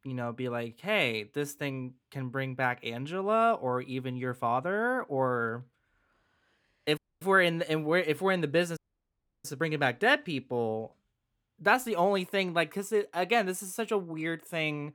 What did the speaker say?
you know, be like, "Hey, this thing can bring back Angela or even your father or if we're in and we're if we're in the business of bringing back dead people, that's the only thing like cuz again, this is such a weird thing